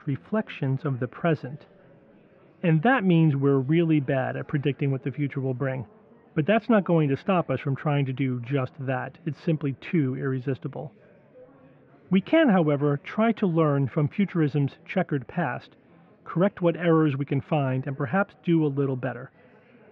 reflections of the present. And that means we're really bad at predicting what the future will bring. But that's not going to stop us from trying to do just that. It's simply too irresistible. We can, however, try to learn from futurism's checkered past, correct what errors we can find, and perhaps do a little better.